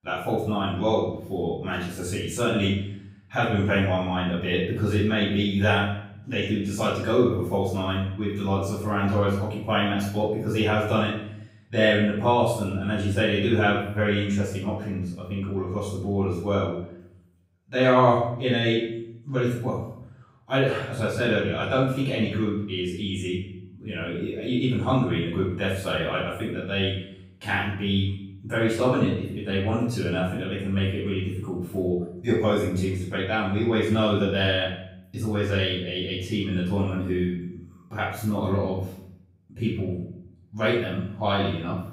that false nine role for Manchester City certainly has been playing my mind a bit because it may be that. They do decide to go with a false nine, with the likes of Ferran Torres occupying that spot because he has done it there in the past. And, and as you say, they do have very interesting options. I think all across the board as well. They are in a relative well. I, as I said earlier, I don't think any group is easy. You know, even Hungary in the group of death. Say, I, I think that they can be very stubborn if, if they wanted to, and I think that they can make it really difficult for the opposing teams to break down. We always know that they're. Is always a, a, a team in the tournament who perhaps not a lot of people rate them highly enough,